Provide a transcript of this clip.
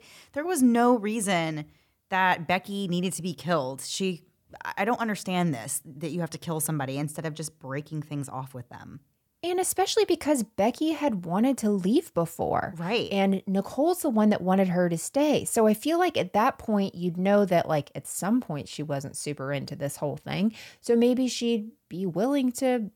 there was no reason that becky needed to be killed she i don't understand this that you have to kill somebody instead of just breaking things off with them and especially because becky had wanted to leave before right and nicole's the one that wanted her to stay so i feel like at that point you'd know that like at some point she wasn't super into this whole thing so maybe she'd be willing to